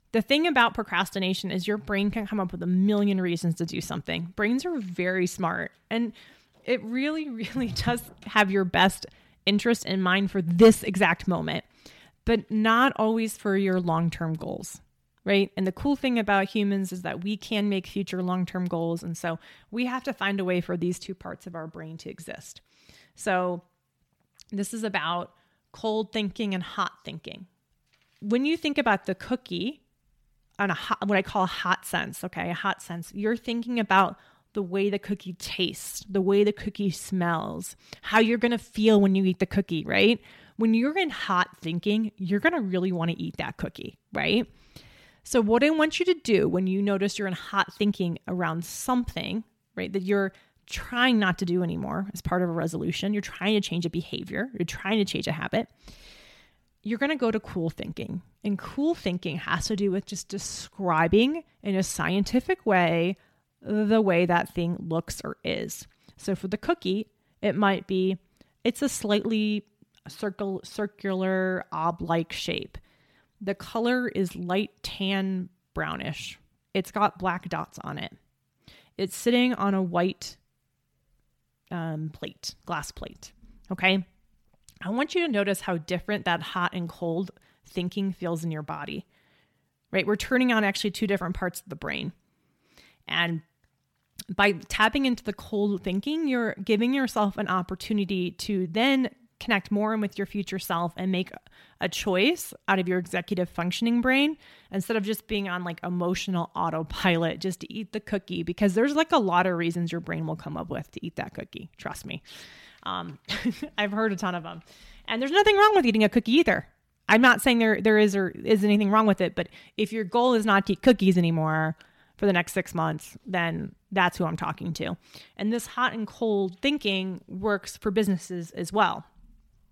The thing about procrastination is your brain can come up with a million reasons to do something. Brains are very smart and it really, really does have your best interest in mind for this exact moment, but not always for your long term goals, right? And the cool thing about humans is that we can make future long term goals. And so we have to find a way for these two parts of our brain to exist. So this is about cold thinking and hot thinking. When you think about the cookie, on a hot, what I call a hot sense, okay, a hot sense. You're thinking about the way the cookie tastes, the way the cookie smells, how you're gonna feel when you eat the cookie, right? When you're in hot thinking, you're gonna really want to eat that cookie, right? So, what I want you to do when you notice you're in hot thinking around something, right, that you're trying not to do anymore as part of a resolution, you're trying to change a behavior, you're trying to change a habit. You're going to go to cool thinking and cool thinking has to do with just describing in a scientific way the way that thing looks or is. So for the cookie, it might be it's a slightly circle circular oblike shape. The color is light tan brownish. It's got black dots on it. It's sitting on a white um, plate, glass plate, okay? I want you to notice how different that hot and cold thinking feels in your body. Right. We're turning on actually two different parts of the brain. And by tapping into the cold thinking, you're giving yourself an opportunity to then connect more with your future self and make a choice out of your executive functioning brain instead of just being on like emotional autopilot just to eat the cookie, because there's like a lot of reasons your brain will come up with to eat that cookie. Trust me. Um, I've heard a ton of them. And there's nothing wrong with eating a cookie either. I'm not saying there there is or is anything wrong with it, but if your goal is not to eat cookies anymore for the next six months, then that's who I'm talking to. And this hot and cold thinking works for businesses as well.